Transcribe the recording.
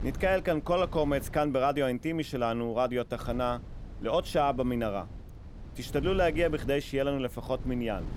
נתקהל כאן כל הקומץ, כאן ברדיו האינטימי שלנו, רדיו התחנה, לעוד שעה במנהרה. תשתדלו להגיע בכדי שיהיה לנו לפחות מניין.